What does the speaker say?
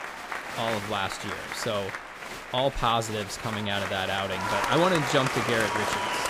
all of last year. So all positives coming out of that outing. But I want to jump to Garrett Richards,